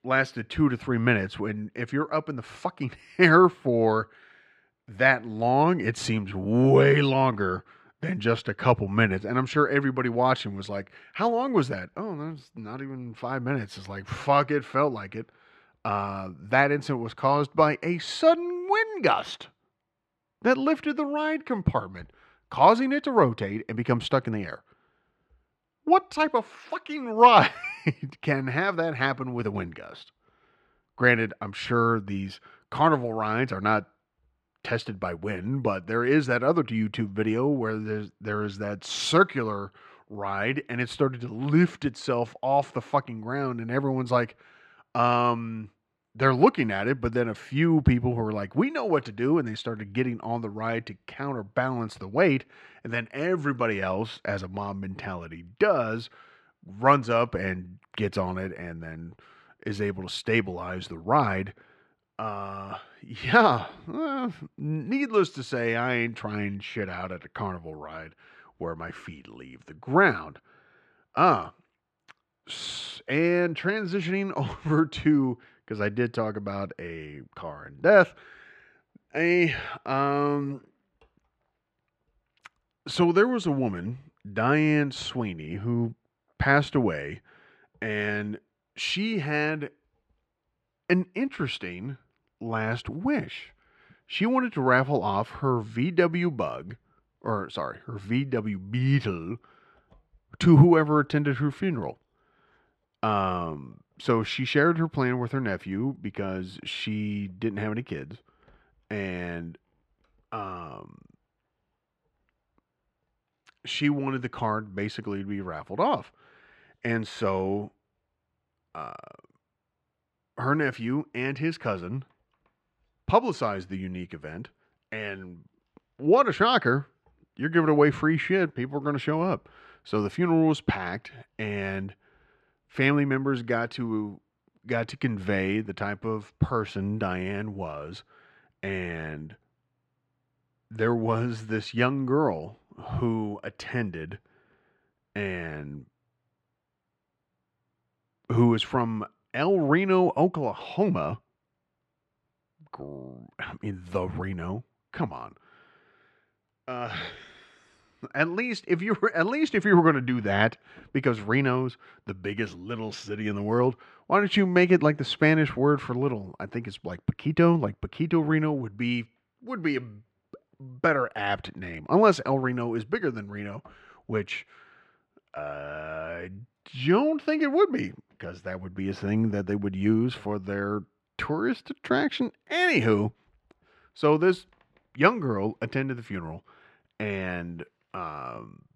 lasted two to three minutes. When if you're up in the fucking air for that long, it seems way longer than just a couple minutes. And I'm sure everybody watching was like, How long was that? Oh, that's not even five minutes. It's like, Fuck, it felt like it. Uh, that incident was caused by a sudden wind gust that lifted the ride compartment, causing it to rotate and become stuck in the air. What type of fucking ride? can have that happen with a wind gust. Granted, I'm sure these carnival rides are not tested by wind, but there is that other YouTube video where there's, there is that circular ride and it started to lift itself off the fucking ground, and everyone's like, um, they're looking at it, but then a few people who are like, we know what to do, and they started getting on the ride to counterbalance the weight, and then everybody else, as a mob mentality does, runs up and gets on it and then is able to stabilize the ride uh yeah well, needless to say I ain't trying shit out at a carnival ride where my feet leave the ground ah uh, and transitioning over to because I did talk about a car and death a um so there was a woman Diane Sweeney who passed away and she had an interesting last wish she wanted to raffle off her vw bug or sorry her vw beetle to whoever attended her funeral um so she shared her plan with her nephew because she didn't have any kids and um she wanted the card basically to be raffled off and so, uh, her nephew and his cousin publicized the unique event, and what a shocker! You're giving away free shit. People are going to show up, so the funeral was packed, and family members got to got to convey the type of person Diane was. And there was this young girl who attended, and. Who is from El Reno, Oklahoma I mean the Reno come on uh, at least if you were at least if you were gonna do that because Reno's the biggest little city in the world, why don't you make it like the Spanish word for little I think it's like Paquito like Paquito Reno would be would be a better apt name unless El Reno is bigger than Reno, which uh, I don't think it would be. Because that would be a thing that they would use for their tourist attraction. Anywho, so this young girl attended the funeral, and um,